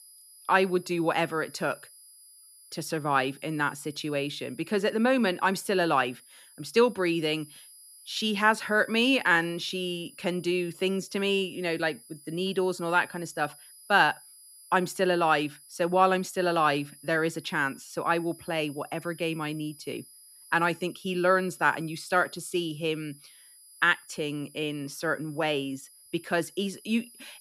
i would do whatever it took to survive in that situation because at the moment i'm still alive i'm still breathing she has hurt me, and she can do things to me, you know, like with the needles and all that kind of stuff. But I'm still alive, so while I'm still alive, there is a chance. So I will play whatever game I need to. And I think he learns that, and you start to see him acting in certain ways because he's you.